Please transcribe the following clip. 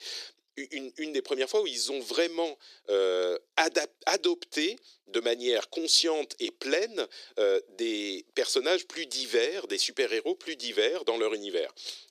une, une des premières fois où ils ont vraiment euh, adap- adopté de manière consciente et pleine euh, des personnages plus divers, des super-héros plus divers dans leur univers.